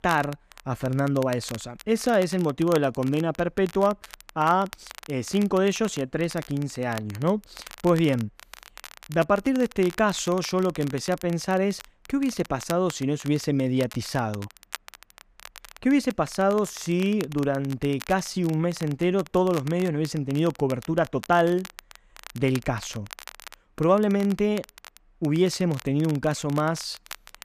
a Fernando Baezosa. Ese es el motivo de la condena perpetua a eh, cinco de ellos y a tres a quince años, ¿no? Pues bien. A partir de este caso, yo lo que empecé a pensar es, ¿qué hubiese pasado si no se hubiese mediatizado? ¿Qué hubiese pasado si durante casi un mes entero todos los medios no hubiesen tenido cobertura total del caso? Probablemente hubiésemos tenido un caso más